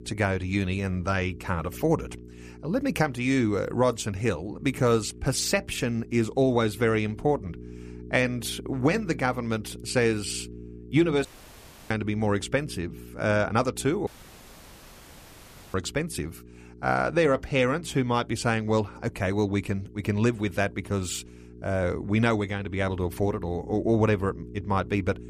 to go to uni, and they can't afford it. Uh, let me come to you, uh, Rodson Hill, because perception is always very important. And when the government says university going to be more expensive, uh, another two more expensive, uh, there are parents who might be saying, "Well, okay, well we can we can live with that because uh, we know we're going to be able to afford it, or, or or whatever it it might be." But